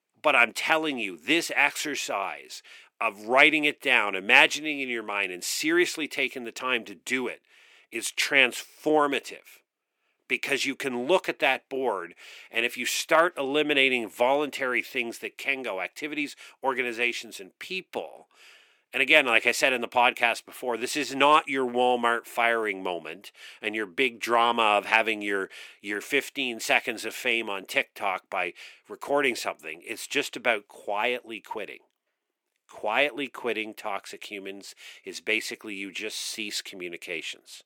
but I'm telling you, this exercise of writing it down, imagining it in your mind, and seriously taking the time to do it is transformative because you can look at that board and if you start eliminating voluntary things that can go activities organizations and people and again like i said in the podcast before this is not your walmart firing moment and your big drama of having your your 15 seconds of fame on tiktok by recording something it's just about quietly quitting quietly quitting toxic humans is basically you just cease communications